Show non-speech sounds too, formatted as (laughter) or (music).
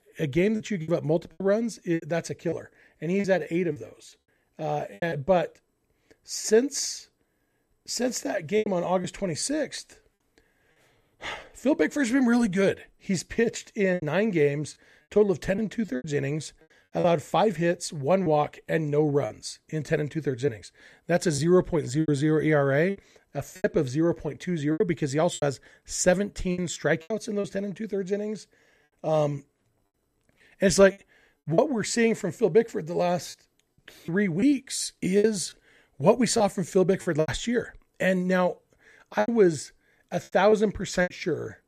A game that you give up multiple runs, it, that's a killer. And he's had eight of those. Uh, and, but since since that game on August 26th, (sighs) Phil Bickford's been really good. He's pitched in nine games, total of ten and two thirds innings. Allowed five hits, one walk, and no runs in ten and two thirds innings. That's a 0.00 ERA, a FIP of 0.20 because he also has 17 strikeouts in those ten and two thirds innings. Um and it's like what we're seeing from Phil Bickford the last three weeks is what we saw from Phil Bickford last year. And now I was a thousand percent sure